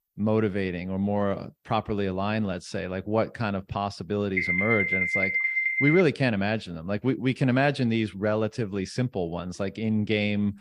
motivating or more properly aligned let's say like what kind of possibilities emerge and it's like we really can't imagine them like we, we can imagine these relatively simple ones like in-game